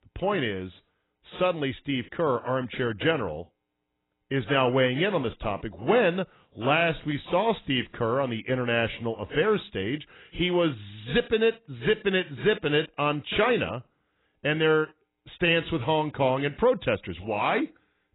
The point is suddenly Steve Kerr, armchair general, is now weighing in on this topic. When last we saw Steve Kerr on the international affairs stage, he was zipping it, zipping it, zipping it on China and their stance with Hong Kong and protesters. Why?